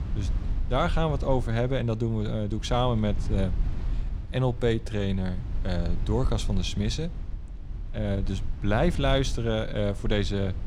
Daar gaan we het over hebben en dat doen we, uh, doe ik samen met uh, NLP-trainer uh, Doorkas van der Smissen. Uh, dus blijf luisteren uh, voor deze